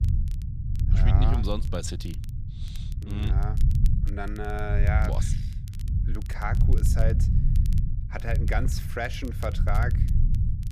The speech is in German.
Ja. Spielt nicht umsonst bei City. Mhm. Ja. Und dann, äh, ja. Was. Lukaku ist halt, hat halt einen ganz freshen Vertrag